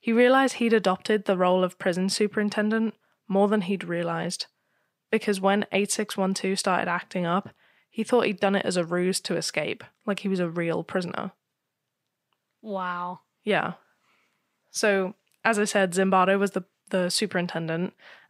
he realized he'd adopted the role of prison superintendent more than he'd realised. Because when eight six one two started acting up, he thought he'd done it as a ruse to escape, like he was a real prisoner, wow, yeah, so as I said, Zimbardo was the, the superintendent,